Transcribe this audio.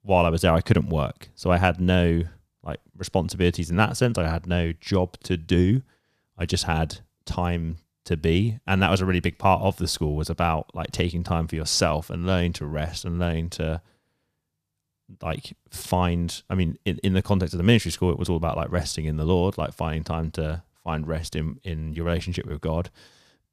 while I was there, I couldn't work, so I had no like responsibilities in that sense. I had no job to do. I just had time to be and that was a really big part of the school was about like taking time for yourself and learning to rest and learning to like find i mean in, in the context of the ministry school it was all about like resting in the lord like finding time to find rest in in your relationship with god